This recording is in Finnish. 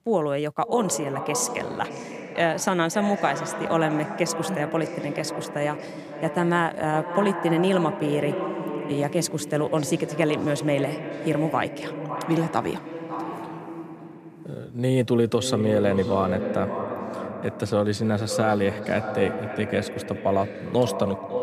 puolue, joka on siellä keskellä. Äh, sanansa mukaisesti olemme keskusta ja mm. poliittinen keskusta ja tämä äh, poliittinen ilmapiiri ja keskustelu on sik- sikäli myös meille hirmu vaikea. Ville Tavio. Niin tuli tuossa mieleeni vaan, että, että, se oli sinänsä sääli ehkä, ettei, ettei keskusta pala nostanut